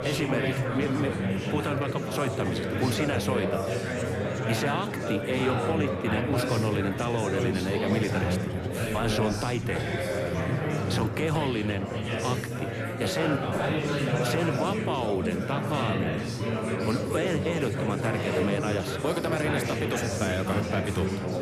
esimerkiksi... Me, me, Puhutaan vaikka soittamisesta, kun sinä soitat. Mm. Niin se akti ei ole poliittinen, uskonnollinen, taloudellinen eikä militaristinen, vaan se on taiteellinen. Mm. Se on kehollinen akti. Ja sen, sen vapauden takaaminen on ehdottoman tärkeää meidän ajassa. Voiko tämä rinnastaa pitoshyppää, joka hyppää pituutta?